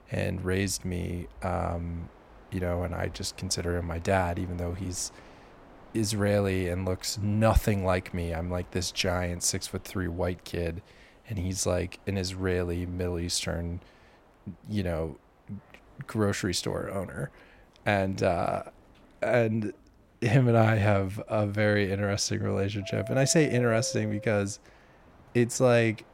and raised me. Um, you know, and I just consider him my dad, even though he's Israeli and looks nothing like me. I'm like this giant six foot three white kid, and he's like an Israeli Middle Eastern you know grocery store owner and uh and him and i have a very interesting relationship and i say interesting because it's like